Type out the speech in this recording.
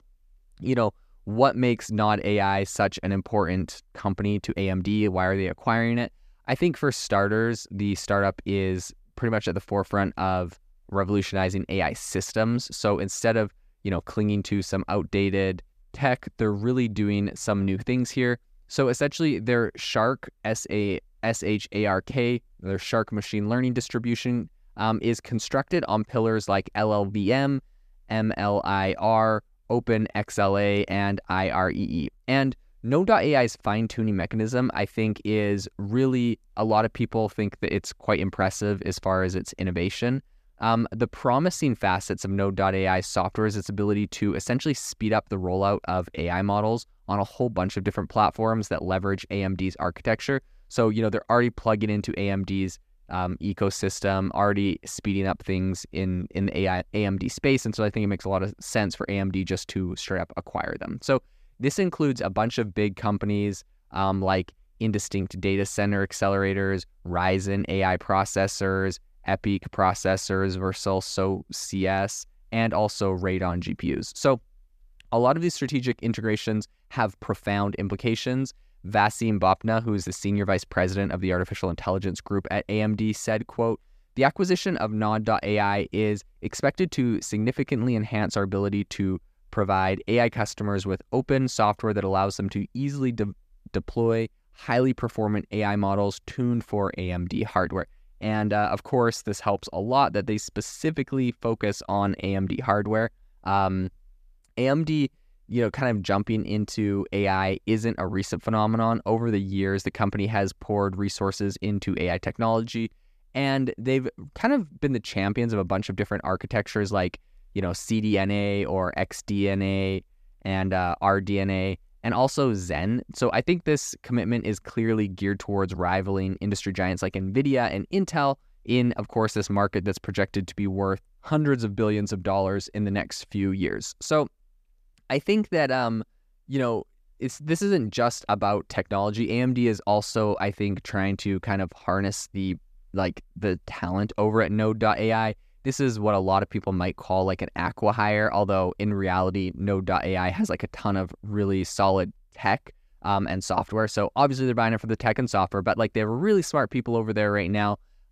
you know, what makes nod ai such an important company to amd why are they acquiring it i think for starters the startup is pretty much at the forefront of revolutionizing ai systems so instead of you know clinging to some outdated tech they're really doing some new things here so essentially their shark s-a-s-h-a-r-k their shark machine learning distribution um, is constructed on pillars like llvm mlir Open XLA and IREE. And Node.ai's fine tuning mechanism, I think, is really a lot of people think that it's quite impressive as far as its innovation. Um, the promising facets of Node.ai software is its ability to essentially speed up the rollout of AI models on a whole bunch of different platforms that leverage AMD's architecture. So, you know, they're already plugging into AMD's. Um, ecosystem already speeding up things in in the AI, AMD space. And so I think it makes a lot of sense for AMD just to straight up acquire them. So this includes a bunch of big companies um, like Indistinct Data Center Accelerators, Ryzen AI Processors, Epic Processors versus also CS, and also Radon GPUs. So a lot of these strategic integrations have profound implications. Vasim Bapna, who is the senior vice president of the artificial intelligence group at AMD said, quote, the acquisition of Nod.ai is expected to significantly enhance our ability to provide AI customers with open software that allows them to easily de- deploy highly performant AI models tuned for AMD hardware. And uh, of course, this helps a lot that they specifically focus on AMD hardware. Um, AMD you know, kind of jumping into AI isn't a recent phenomenon. Over the years, the company has poured resources into AI technology and they've kind of been the champions of a bunch of different architectures like, you know, cDNA or xDNA and uh, rDNA and also Zen. So I think this commitment is clearly geared towards rivaling industry giants like Nvidia and Intel in, of course, this market that's projected to be worth hundreds of billions of dollars in the next few years. So I think that, um, you know, it's, this isn't just about technology. AMD is also, I think, trying to kind of harness the like the talent over at Node.ai. This is what a lot of people might call like an aqua hire, although in reality, Node.ai has like a ton of really solid tech um, and software. So obviously they're buying it for the tech and software, but like they have really smart people over there right now.